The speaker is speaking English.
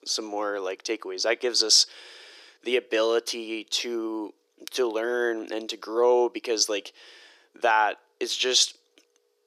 some more like takeaways that gives us the ability to to learn and to grow because like that is just